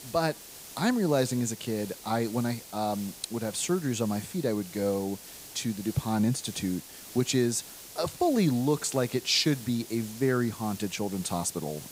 but I'm realizing as a kid, I when I um would have surgeries on my feet, I would go to the Dupont Institute, which is. Uh, fully looks like it should be a very haunted children's hospital